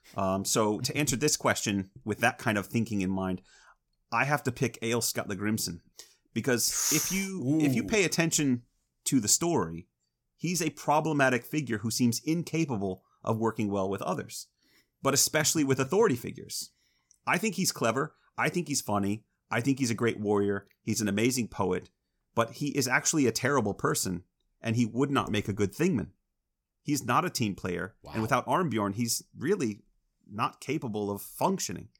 Um, so, to answer this question with that kind of thinking in mind, I have to pick Aelstot the Grimson, because if you Ooh. if you pay attention to the story, he's a problematic figure who seems incapable of working well with others, but especially with authority figures. I think he's clever. I think he's funny. I think he's a great warrior. He's an amazing poet, but he is actually a terrible person and he would not make a good thingman. He's not a team player. Wow. And without Armbjorn, he's really not capable of functioning.